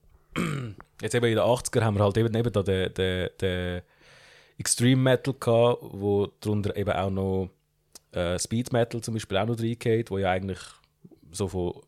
eben in den 80er haben wir halt eben neben den de, de, de Extreme Metal, gehabt, wo darunter eben auch noch äh, Speed Metal zum Beispiel auch noch reingeht, wo ja eigentlich so von